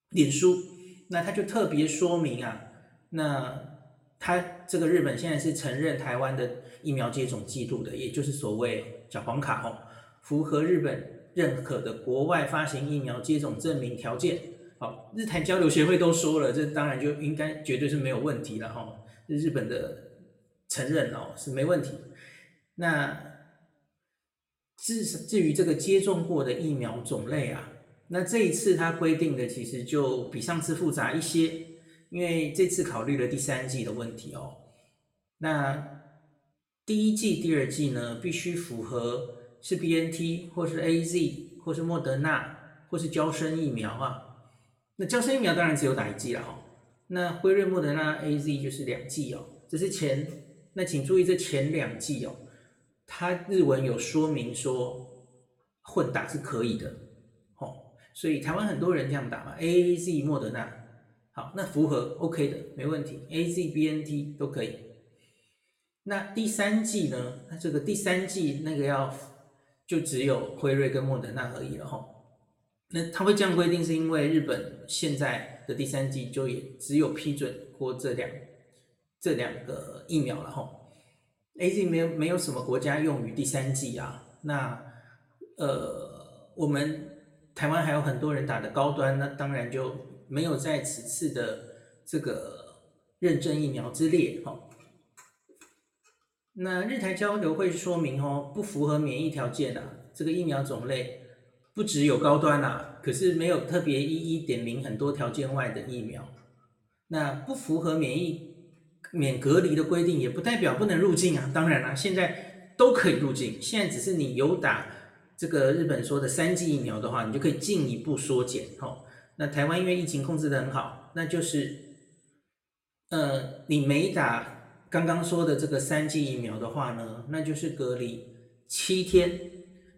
脸书，那他就特别说明啊，那他这个日本现在是承认台湾的疫苗接种记录的，也就是所谓小黄卡哦，符合日本认可的国外发行疫苗接种证明条件。好，日台交流协会都说了，这当然就应该绝对是没有问题了哈、哦，日本的承认哦是没问题。那至至于这个接种过的疫苗种类啊，那这一次它规定的其实就比上次复杂一些，因为这次考虑了第三季的问题哦。那第一季、第二季呢，必须符合是 B N T 或是 A Z 或是莫德纳或是交身疫苗啊。那交身疫苗当然只有打一剂了哦。那辉瑞、莫德纳、A Z 就是两剂哦。这是前，那请注意这前两剂哦。他日文有说明说混打是可以的，哦，所以台湾很多人这样打嘛，A Z 莫德纳，好，那符合 O、OK、K 的，没问题，A Z B N T 都可以。那第三剂呢？他这个第三剂那个要就只有辉瑞跟莫德纳而已了，吼。那他会这样规定，是因为日本现在的第三季就也只有批准过这两这两个疫苗了，吼。A Z 没有没有什么国家用于第三季啊，那呃，我们台湾还有很多人打的高端，那当然就没有在此次的这个认证疫苗之列哈。那日台交流会说明哦，不符合免疫条件呐、啊，这个疫苗种类不只有高端啊，可是没有特别一一点名很多条件外的疫苗，那不符合免疫。免隔离的规定也不代表不能入境啊！当然啦、啊，现在都可以入境。现在只是你有打这个日本说的三剂疫苗的话，你就可以进一步缩减哦。那台湾因为疫情控制的很好，那就是，呃，你没打刚刚说的这个三剂疫苗的话呢，那就是隔离七天